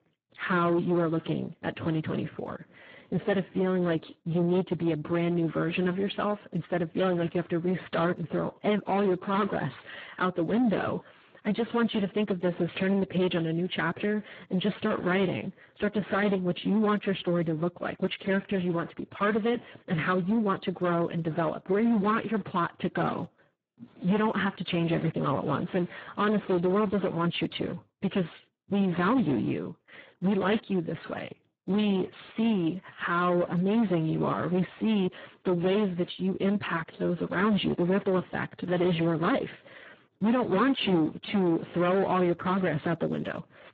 how you are looking at 2024. Instead of feeling like you need to be a brand new version of yourself, instead of feeling like you have to restart and throw all your progress out the window. I just want you to think of this as turning the page on a new chapter and just start writing. Start deciding what you want your story to look like, which characters you want to be part of it, and how you want to grow and develop, where you want your plot to go. You don't have to change everything all at once. And honestly, the world doesn't want you to because we value you. We like you this way. We see how amazing you are. We see the ways that you impact those around you, the ripple effect that is your life. We don't want you to throw all your progress out the window.